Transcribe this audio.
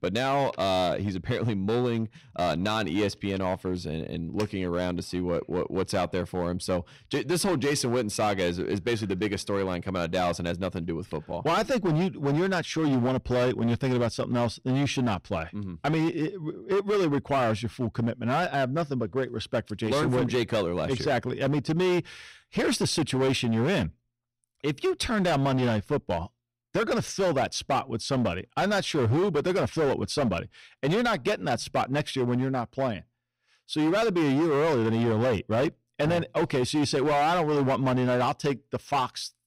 but now uh, he's apparently mulling uh, non-ESPN offers and, and looking around to see what, what what's out there for him. So J- this whole Jason Witten saga is, is basically the biggest storyline coming out of Dallas, and has nothing to do with football. Well, I think when you when you're not sure you want to play, when you're thinking about something else, then you should not play. Mm-hmm. I mean, it, it really requires your full commitment, and I, I have nothing but great respect for Jason. Learn from Jay Cutler last exactly. year, exactly. I mean, to me, here's the situation you're in. If you turn down Monday Night Football, they're going to fill that spot with somebody. I'm not sure who, but they're going to fill it with somebody. And you're not getting that spot next year when you're not playing. So you'd rather be a year early than a year late, right? And mm-hmm. then, okay, so you say, well, I don't really want Monday Night. I'll take the Fox